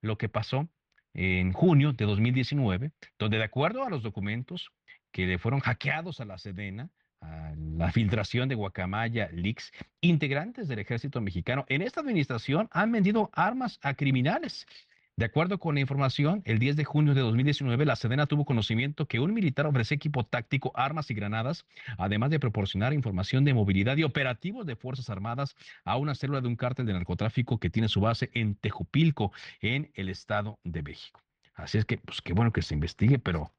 lo que pasó en junio de 2019, donde de acuerdo a los documentos que le fueron hackeados a la Sedena, a la filtración de Guacamaya Leaks, integrantes del ejército mexicano en esta administración han vendido armas a criminales. De acuerdo con la información, el 10 de junio de 2019, la Sedena tuvo conocimiento que un militar ofrece equipo táctico, armas y granadas, además de proporcionar información de movilidad y operativos de Fuerzas Armadas a una célula de un cártel de narcotráfico que tiene su base en Tejupilco, en el Estado de México. Así es que, pues qué bueno que se investigue, pero